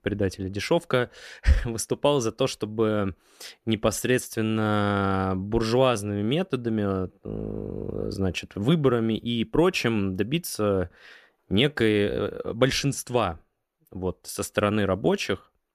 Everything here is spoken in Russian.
э, предатель дешевка, выступал за то, чтобы непосредственно буржуазными методами, э, значит, выборами и прочим добиться некой большинства, вот, со стороны рабочих,